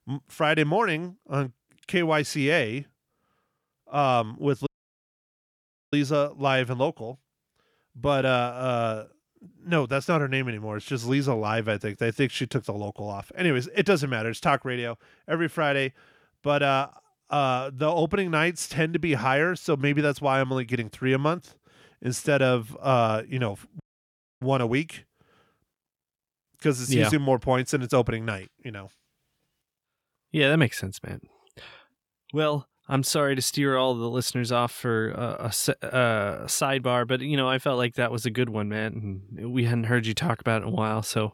Friday morning on KYCA um with Lisa Live and Local. But uh uh no, that's not her name anymore. It's just Lisa Live, I think. I think she took the local off. Anyways, it doesn't matter. It's talk radio every Friday. But uh uh the opening nights tend to be higher, so maybe that's why I'm only getting three a month instead of uh, you know, one a week. Because it's using yeah. more points and it's opening night, you know. Yeah, that makes sense, man. Well, I'm sorry to steer all the listeners off for a, a, a sidebar, but you know I felt like that was a good one, man. And we hadn't heard you talk about it in a while, so